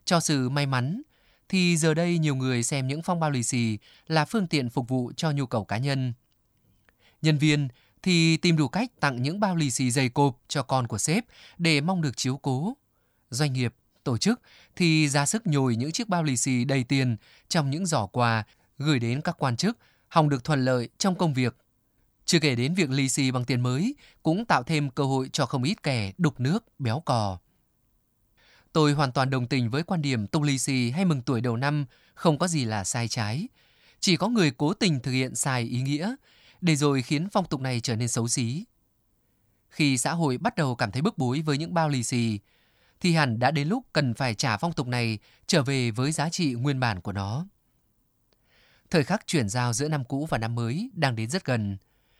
cho sự may mắn thì giờ đây nhiều người xem những phong bao lì xì là phương tiện phục vụ cho nhu cầu cá nhân. Nhân viên thì tìm đủ cách tặng những bao lì xì dày cộp cho con của sếp để mong được chiếu cố. Doanh nghiệp, tổ chức thì ra sức nhồi những chiếc bao lì xì đầy tiền trong những giỏ quà gửi đến các quan chức hòng được thuận lợi trong công việc chưa kể đến việc lì xì bằng tiền mới cũng tạo thêm cơ hội cho không ít kẻ đục nước béo cò. Tôi hoàn toàn đồng tình với quan điểm tông ly xì hay mừng tuổi đầu năm không có gì là sai trái, chỉ có người cố tình thực hiện sai ý nghĩa để rồi khiến phong tục này trở nên xấu xí. Khi xã hội bắt đầu cảm thấy bức bối với những bao lì xì, thì hẳn đã đến lúc cần phải trả phong tục này trở về với giá trị nguyên bản của nó. Thời khắc chuyển giao giữa năm cũ và năm mới đang đến rất gần